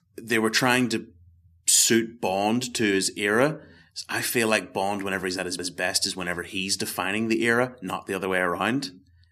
they were trying to suit Bond to his era. I feel like Bond, whenever he's at his best, is whenever he's defining the era, not the other way around.